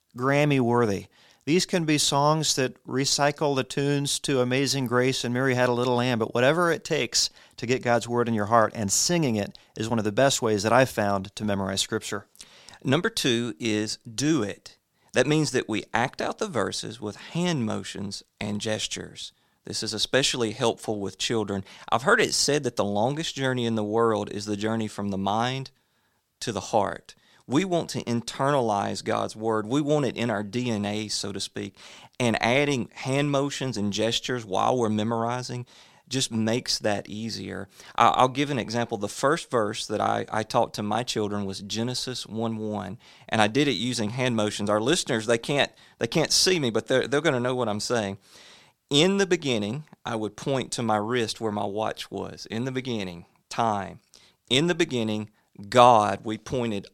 Grammy worthy. These can be songs that recycle the tunes to Amazing Grace and Mary Had a Little Lamb, but whatever it takes to get God's word in your heart and singing it is one of the best ways that I've found to memorize scripture. Number 2 is do it. That means that we act out the verses with hand motions and gestures this is especially helpful with children i've heard it said that the longest journey in the world is the journey from the mind to the heart we want to internalize god's word we want it in our dna so to speak and adding hand motions and gestures while we're memorizing just makes that easier i'll give an example the first verse that i, I taught to my children was genesis 1-1 and i did it using hand motions our listeners they can't they can't see me but they're, they're going to know what i'm saying in the beginning, I would point to my wrist where my watch was. In the beginning, time. In the beginning, God, we pointed